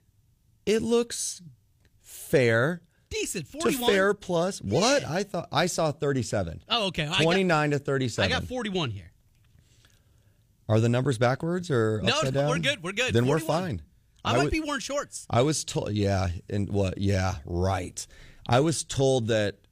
It looks fair. Decent forty-one to fair plus. What yeah. I thought I saw thirty-seven. Oh, okay, well, twenty-nine got, to thirty-seven. I got forty-one here. Are the numbers backwards or no? Down? We're good. We're good. Then 41. we're fine. I, I w- might be wearing shorts. I was told, yeah, and what? Yeah, right. I was told that